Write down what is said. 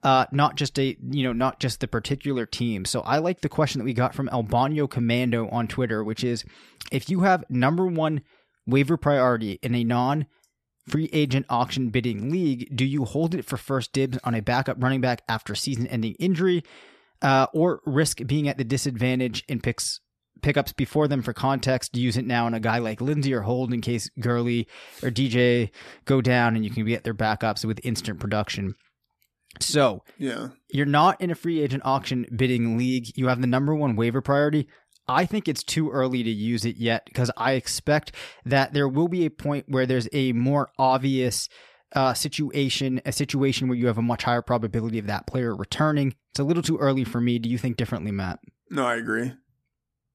uh, not just a you know not just the particular team. So I like the question that we got from Bano Commando on Twitter which is if you have number 1 waiver priority in a non free agent auction bidding league, do you hold it for first dibs on a backup running back after season ending injury? Uh, or risk being at the disadvantage in picks, pickups before them for context. Use it now on a guy like Lindsay or Hold in case Gurley or DJ go down and you can get their backups with instant production. So yeah. you're not in a free agent auction bidding league. You have the number one waiver priority. I think it's too early to use it yet because I expect that there will be a point where there's a more obvious uh situation, a situation where you have a much higher probability of that player returning. It's a little too early for me. Do you think differently, Matt? No, I agree.